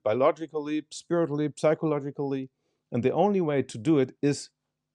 biologically, spiritually, psychologically, and the only way to do it is